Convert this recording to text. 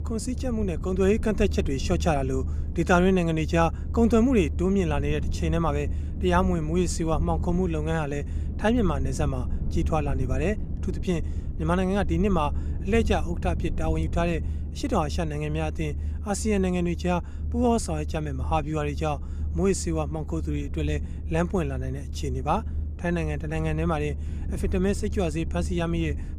ကွန်စီချက်မှုနဲ့ကုန်သွယ်ရေးကန့်သက်ချက်တွေလျှော့ချလာလို့ဒေတာရင်းနိုင်ငံကြီးကကုန်သွယ်မှုတွေတိုးမြင့်လာနေတဲ့ခြေအနေမှာပဲတရားမဝင်မူရစီဝမှောင်ခိုမှုလုပ်ငန်းအားလည်းထိုင်းမြန်မာနယ်စပ်မှာကြီးထွားလာနေပါတယ်အထူးသဖြင့်မြန်မာနိုင်ငံကဒီနှစ်မှာအလဲကျဥထားဖြစ်တာဝန်ယူထားတဲ့ရှိသောအချက်အလက်များအပြင်အာဆီယံနိုင်ငံတွေကြားပူးပေါင်းဆောင်ရွက်တဲ့မဟာဗျူဟာတွေကြောင့်မျိုးဆက်ဆွာမှန်ကုတ်သူတွေအတွက်လည်းလမ်းပွင့်လာနိုင်တဲ့အခြေအနေပါထိုင်းနိုင်ငံတနင်္ဂနွေမှာလည်း एफिटाम င်6စွါစီဖက်စီယမ်ရဲ့